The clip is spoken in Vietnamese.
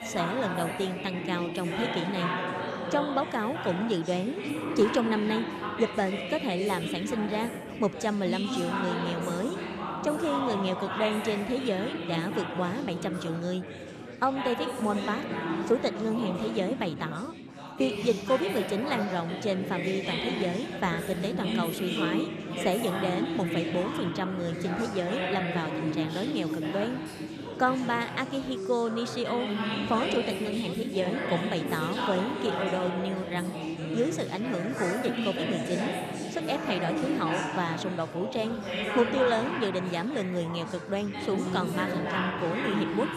sẽ lần đầu tiên tăng cao trong thế kỷ này. Trong báo cáo cũng dự đoán, chỉ trong năm nay, dịch bệnh có thể làm sản sinh ra 115 triệu người nghèo mới, trong khi người nghèo cực đoan trên thế giới đã vượt quá 700 triệu người. Ông David Monbat, Chủ tịch Ngân hàng Thế giới bày tỏ, việc dịch COVID-19 lan rộng trên phạm vi toàn thế giới và kinh tế toàn cầu suy thoái sẽ dẫn đến 1,4% người trên thế giới lâm vào tình trạng đói nghèo cực đoan. Còn bà Akihiko Nishio, Phó Chủ tịch Ngân hàng Thế giới cũng bày tỏ với Kyodo New rằng, dưới sự ảnh hưởng của dịch COVID-19, sức ép thay đổi khí hậu và xung đột vũ trang, Mục tiêu lớn dự định giảm lượng người nghèo cực đoan xuống còn 3% của Liên Hiệp Quốc